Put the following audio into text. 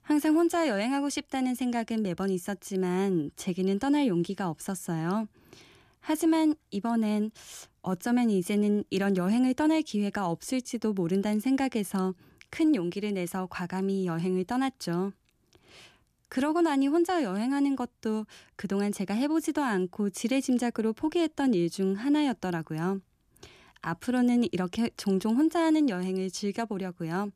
항상 혼자 여행하고 싶다는 생각은 매번 있었지만 제게는 떠날 용기가 없었어요. 하지만 이번엔 어쩌면 이제는 이런 여행을 떠날 기회가 없을지도 모른다는 생각에서 큰 용기를 내서 과감히 여행을 떠났죠. 그러고 나니 혼자 여행하는 것도 그동안 제가 해보지도 않고 지레짐작으로 포기했던 일중 하나였더라고요. 앞으로는 이렇게 종종 혼자 하는 여행을 즐겨보려고요.